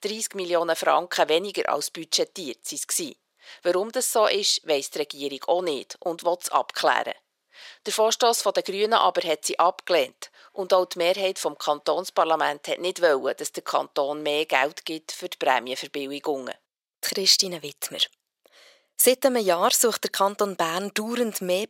30 Millionen Franken weniger als budgetiert gewesen. Warum das so ist, weiss die Regierung auch nicht und will es abklären. Der vorstoß von der Grünen aber hat sie abgelehnt und auch die Mehrheit vom Kantonsparlament hat nicht wollen, dass der Kanton mehr Geld gibt für die Prämienverbilligungen. Christine Wittmer. Seit einem Jahr sucht der Kanton Bern dauernd mehr